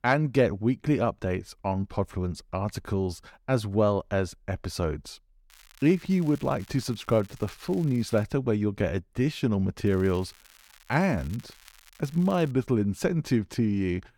and get weekly updates on Podfluence articles as well as episodes. If you would like to subscribe to the full newsletter, where you'll get additional materials, and as my little incentive to you,